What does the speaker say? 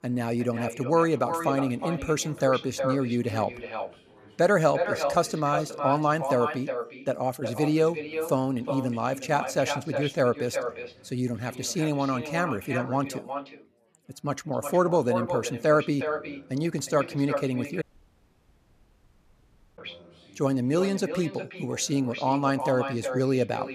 And now you don't have to worry about finding an in person therapist near you to help. BetterHelp is customized online therapy that offers video, phone, and even live chat sessions with your therapist so you don't have to see anyone on camera if you don't want to. It's much more affordable than in person therapy, and you can start communicating with your Join the millions of people who are seeing what online therapy is really about.